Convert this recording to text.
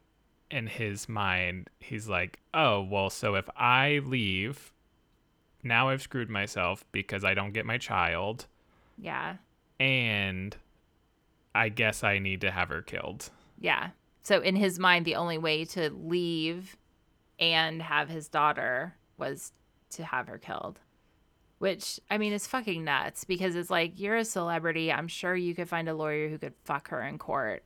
in his mind he's like oh well so if i leave now i've screwed myself because i don't get my child yeah and i guess i need to have her killed yeah so in his mind the only way to leave and have his daughter was to have her killed which I mean is fucking nuts because it's like you're a celebrity, I'm sure you could find a lawyer who could fuck her in court